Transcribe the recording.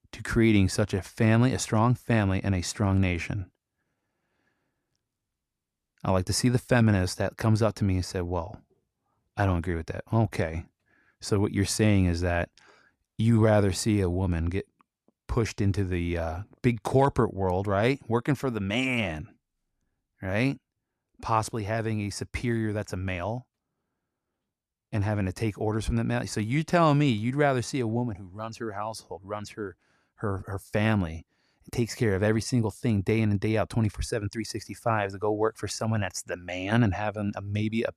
to creating such a family, a strong family, and a strong nation. I like to see the feminist that comes up to me and said, "Well, I don't agree with that." Okay, so what you're saying is that you rather see a woman get pushed into the uh, big corporate world, right? Working for the man, right? Possibly having a superior that's a male and having to take orders from the man so you're telling me you'd rather see a woman who runs her household runs her her her family and takes care of every single thing day in and day out 24-7 365 to go work for someone that's the man and having a, maybe a